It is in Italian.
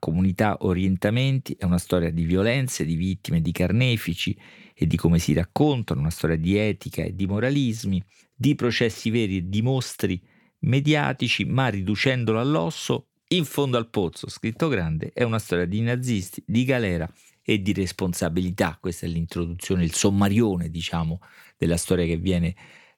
comunità, orientamenti. È una storia di violenze, di vittime, di carnefici e di come si raccontano. Una storia di etica e di moralismi, di processi veri e di mostri. Mediatici, ma riducendolo all'osso, in fondo al pozzo, scritto Grande: è una storia di nazisti, di galera e di responsabilità. Questa è l'introduzione, il sommarione, diciamo, della storia che viene